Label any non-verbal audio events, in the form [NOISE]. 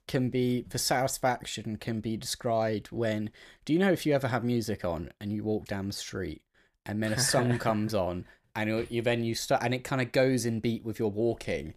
can be The satisfaction can be described when do you know if you ever have music on and you walk down the street and then a the song [LAUGHS] comes on and you, then you start, and it kind of goes in beat with your walking,